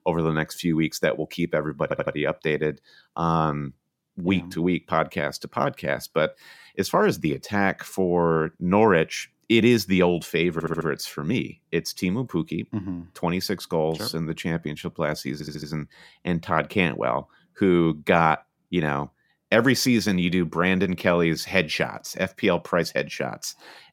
over the next few weeks that will keep everybody updated um week yeah. to week podcast to podcast but as far as the attack for Norwich it is the old favorites for me. It's Timu mm-hmm. twenty six goals sure. in the championship last season, and Todd Cantwell, who got you know every season you do Brandon Kelly's headshots, FPL price headshots,